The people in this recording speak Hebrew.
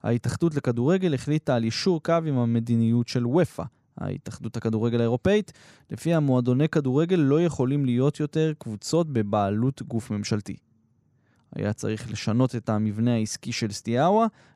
ההתאחדות לכדורגל החליטה על אישור קו עם המדיניות של וופא, ההתאחדות הכדורגל האירופאית, לפי המועדוני כדורגל לא יכולים להיות יותר קבוצות בבעלות גוף ממשלתי. היה צריך לשנות את המבנה העסקי של סטיאבה